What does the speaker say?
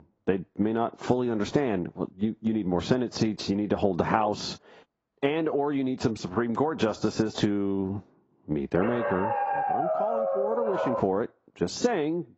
They may not fully understand. Well, you, you need more Senate seats. You need to hold the House. And or you need some Supreme Court justices to meet their maker. Not that I'm calling for it or wishing for it. Just saying,